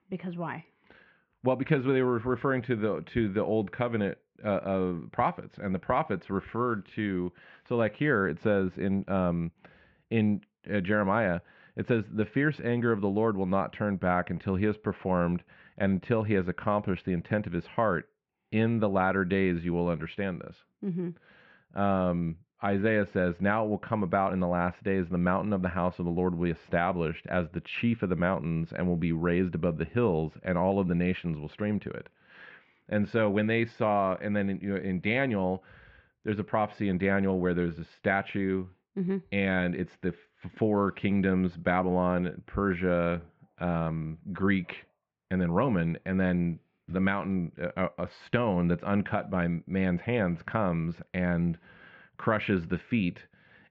because why? Well, because they were referring to the to the old covenant uh, of prophets. And the prophets referred to so like here it says in um in uh, Jeremiah, it says the fierce anger of the Lord will not turn back until he has performed and until he has accomplished the intent of his heart in the latter days you will understand this. Mhm. Um Isaiah says, Now it will come about in the last days, the mountain of the house of the Lord will be established as the chief of the mountains and will be raised above the hills, and all of the nations will stream to it. And so, when they saw, and then in, you know, in Daniel, there's a prophecy in Daniel where there's a statue mm-hmm. and it's the four kingdoms Babylon, Persia, um, Greek, and then Roman. And then the mountain, a, a stone that's uncut by man's hands, comes and crushes the feet